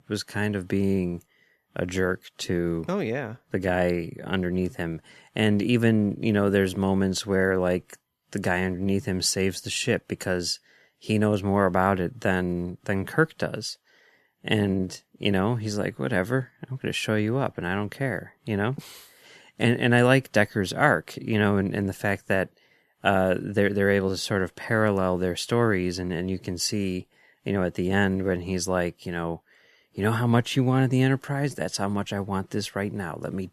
was kind of being a jerk to oh yeah the guy underneath him and even you know there's moments where like the guy underneath him saves the ship because he knows more about it than than kirk does and you know he's like whatever i'm gonna show you up and i don't care you know and and i like decker's arc you know and and the fact that uh they're they're able to sort of parallel their stories and and you can see you know at the end when he's like you know you know how much you wanted the Enterprise. That's how much I want this right now. Let me